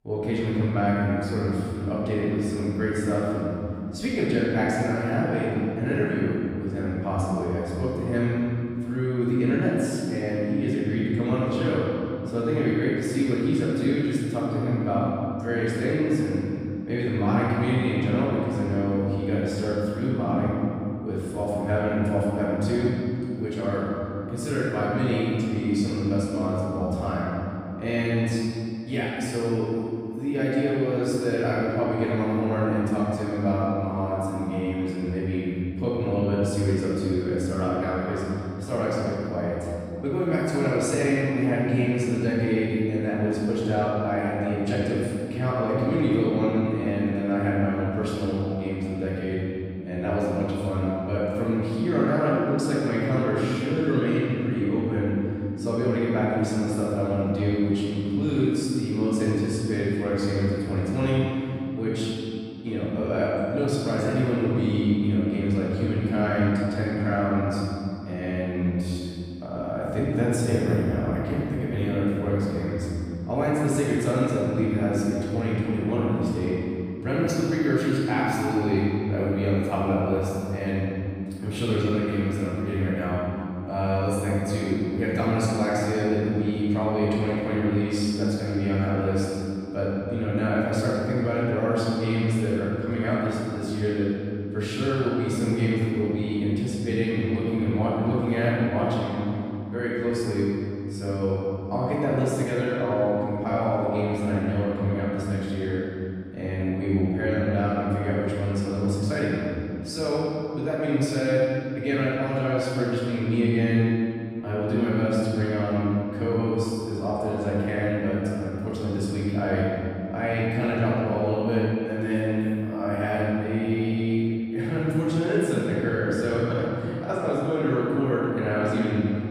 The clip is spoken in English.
will occasionally come back and sort of you know update it with some great stuff. And speaking of Derek Paxson, I have a, an interview with him, possibly. I spoke to him through the internets, and he has agreed to come onto the show. So I think it'd be great to see what he's up to, just talk to him about various things and maybe the modding community in general, because I know he got his start through modding with Fall from Heaven and Fall from Heaven 2, which are. Considered by many to be some of the best mods of all time. And yeah, so the idea was that I would probably get him on the horn and talk to him about mods and games and maybe poke him a little bit to see what he's up to at Stardock now because Stardock's a bit quiet. But going back to what I was saying, we had Games of the Decade and that was pushed out. I had the objective count, like community vote one, and then I had my own personal Games of the Decade. And that was a bunch of fun. But from here on out, it looks like my calendar should remain pretty open. So I'll be able to get back into some of the stuff that I want to do, which includes the most anticipated Forex games of 2020, which, you know, uh, uh, no surprise to anyone would be, you know, games like Humankind, Ten Crowns, and uh, I think that's it right now. I can't think of any other Forex games. Alliance of the Sacred Sons, I believe, has a 2021 release date remnants of the precursors absolutely that would be on the top of that list and i'm sure there's other games that i'm forgetting right now uh, let's think too we have dominus galaxia that would be probably a 2020 release that's going to be on that list but you know now if i start to think about it there are some games that are coming out this this year that for sure will be some games that we'll be anticipating and looking and wa- looking at and watching very closely so i'll get that list together i'll compile all the games that i know are coming out this next year and we will pare them down and figure out which ones are the most exciting. So, with that being said, again, I apologize for it just being me again. I will do my best to bring on co-hosts as often as I can, but unfortunately, this week I, I kind of dropped the ball a little bit, and then I had a an unfortunate incident occur. So, as I was going to record, and I was even,